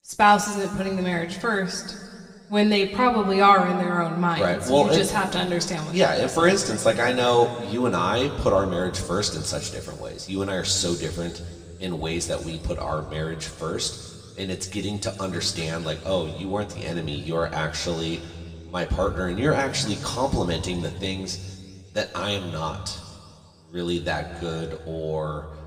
spouse isn't putting the marriage first when they probably are in their own minds. Right. Well, you just have to understand what Yeah. And for like. instance, like I know you and I put our marriage first in such different ways. You and I are so different in ways that we put our marriage first. And it's getting to understand like oh, you weren't the enemy. You're actually my partner and you're actually complimenting the things that I am not really that good or